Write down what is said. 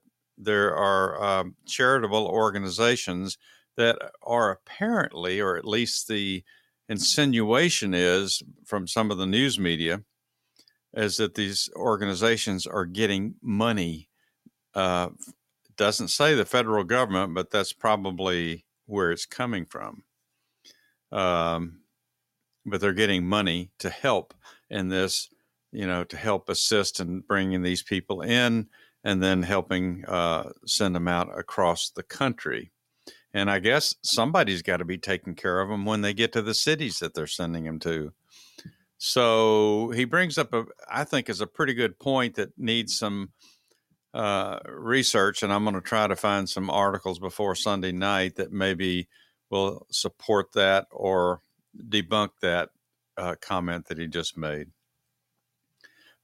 there are uh, charitable organizations that are apparently or at least the insinuation is from some of the news media is that these organizations are getting money uh, it doesn't say the federal government but that's probably where it's coming from um, but they're getting money to help in this you know to help assist in bringing these people in and then helping uh, send them out across the country and i guess somebody's got to be taking care of them when they get to the cities that they're sending them to so he brings up a, I think is a pretty good point that needs some uh, research and i'm going to try to find some articles before sunday night that maybe will support that or debunk that uh, comment that he just made